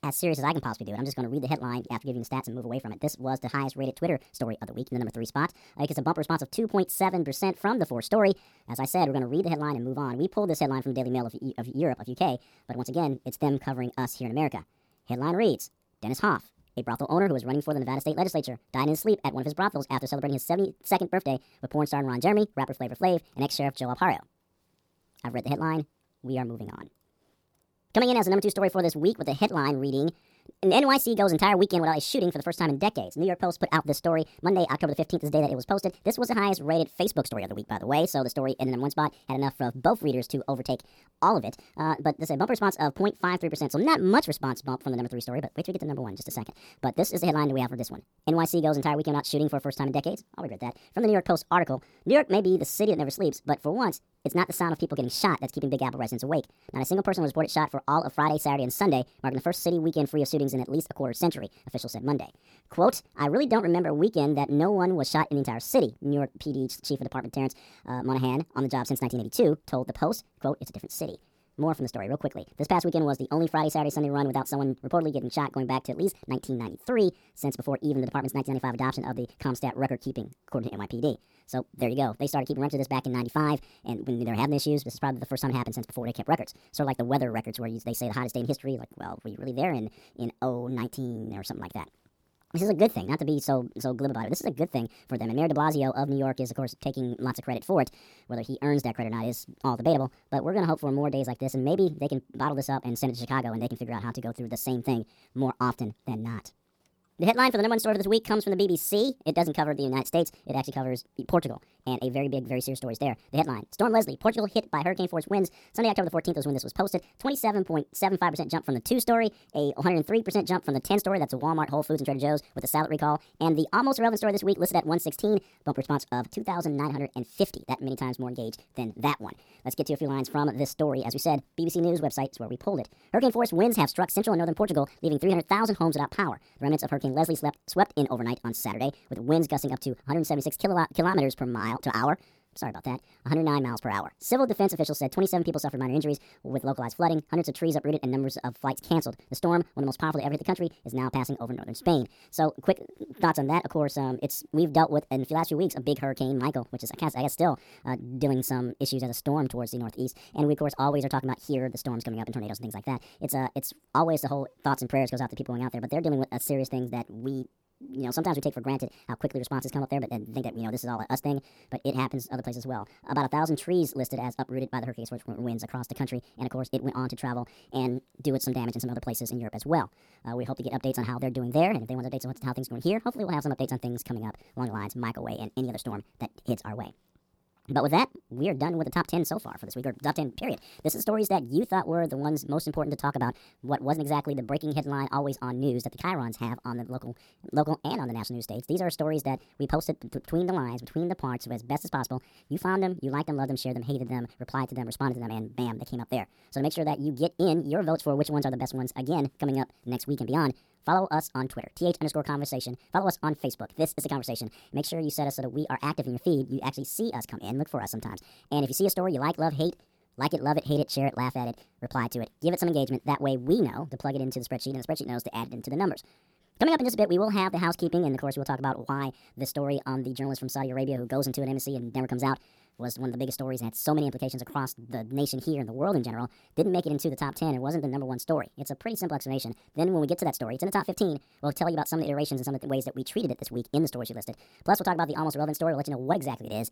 As serious as I can possibly do it, I'm just going to read the headline after giving the stats and move away from it. This was the highest-rated Twitter story of the week in the number three spot. It gets a bump response of 2.7 percent from the four story. As I said, we're going to read the headline and move on. We pulled this headline from the Daily Mail of U- of Europe of UK, but once again, it's them covering us here in America. Headline reads: Dennis Hoff, a brothel owner who is running for the Nevada State Legislature. Died in his sleep at one of his brothels after celebrating his 72nd birthday with porn star Ron Jeremy, rapper Flavor Flav, and ex sheriff Joe Alparo. I've read the headline. We are moving on. Coming in as the number two story for this week with the headline reading. And NYC goes entire weekend without a shooting for the first time in decades. New York Post put out this story Monday, October the 15th is the day that it was posted. This was the highest rated Facebook story of the week, by the way. So the story in the number one spot had enough of both readers to overtake all of it. Uh, but this is a bumper response of 0.53 percent. So not much response bump from the number three story. But wait till we get to number one in just a second. But this is the headline that we have for this one. NYC goes entire weekend without shooting for a first time in decades. I'll regret that. From the New York Post article, New York may be the city that never sleeps, but for once, it's not the sound of people getting shot that's keeping Big Apple residents awake. Not a single person was reported shot for all of Friday, Saturday, and Sunday, marking the first city weekend free of shootings in at least a quarter century, officials said Monday. Quote, I really don't remember a weekend that no one was shot in the entire city, New York PD Chief of Department Terrence uh, Monahan, on the job since 1982, told the Post, "quote It's a different city." More from the story, real quickly. This past weekend was the only Friday, Saturday, Sunday run without someone reportedly getting shot, going back to at least 1993. Since before even the department's 1995 adoption of the Comstat record keeping, according to NYPD. So there you go. They started keeping records of this back in '95. And when they're having the issues, this is probably the first time it happened since before they kept records. Sort of like the weather records, where they say the hottest day in history. Like, well, were you really there in in 019 or something like that? This is a good thing, not to be so so glib about it. But this is a good thing for them. And Mayor De Blasio of New York is, of course, taking lots of credit for it. Whether he earns that credit or not is all debatable. But we're going to hope for more days like this, and maybe they can bottle this up and send it to Chicago, and they can figure out how to go through the same thing more often than not. The headline for the number one story for this week comes from the BBC. It doesn't cover the United States, it actually covers Portugal, and a very big, very serious story is there. The headline Storm Leslie, Portugal hit by hurricane force winds sunday october the 14th was when this was posted 27.75% jump from the two story a 103% jump from the ten story that's walmart whole foods and trader joe's with the salad recall and the almost irrelevant story this week listed at 116 bump response of 2950 that many times more engaged than that one let's get to a few lines from this story as we said bbc news website is where we pulled it Hurricane force winds have struck central and northern Portugal leaving 300,000 homes without power. The remnants of Hurricane Leslie slept, swept in overnight on Saturday with winds gusting up to 176 kilo, kilometers per mile to hour. Sorry about that. 109 miles per hour. Civil defense officials said 27 people suffered minor injuries. With localized flooding, hundreds of trees uprooted, and numbers of flights cancelled the storm, one of the most powerful to ever hit the country is now passing over northern Spain so quick thoughts on that of course um, it's we've dealt with in the last few weeks a big hurricane Michael, which is I guess, I guess still uh, dealing some issues as a storm towards the northeast and we of course always are talking about here the storms coming up and tornadoes and things like that it's uh, it's always the whole Thoughts and prayers goes out to people going out there, but they're dealing with a serious things that we, you know, sometimes we take for granted how quickly responses come up there. But I think that, you know, this is all a us thing, but it happens other places as well. About a thousand trees listed as uprooted by the hurricane winds across the country. And of course, it went on to travel and do it some damage in some other places in Europe as well. Uh, we hope to get updates on how they're doing there and if they want updates on what, how things are going here hopefully we'll have some updates on things coming up along the lines of Michael way and any other storm that hits our way but with that we are done with the top 10 so far for this week or top 10 period this is the stories that you thought were the ones most important to talk about what wasn't exactly the breaking headline always on news that the chirons have on the local local and on the national news states these are stories that we posted between the lines between the parts as best as possible you found them you liked them loved them shared them hated them replied to them responded to them and bam they came up there so to make sure that you get in your votes for which ones are the best ones again coming up next week and beyond follow us on twitter th underscore conversation follow us on facebook this is the conversation make sure you set us so that we are active in your feed you actually see us come in look for us sometimes and if you see a story you like, love, hate, like it, love it, hate it, share it, laugh at it, reply to it, give it some engagement. That way we know to plug it into the spreadsheet, and the spreadsheet knows to add it into the numbers. Coming up in just a bit, we will have the housekeeping, and of course we will talk about why the story on the journalist from Saudi Arabia who goes into an embassy and Denver comes out was one of the biggest stories and had so many implications across the nation here and the world in general. Didn't make it into the top ten. It wasn't the number one story. It's a pretty simple explanation. Then, when we get to that story, it's in the top fifteen. We'll tell you about some of the iterations and some of the ways that we treated it this week in the stories you listed. Plus, we'll talk about the almost irrelevant story. We'll let you know what exactly it is,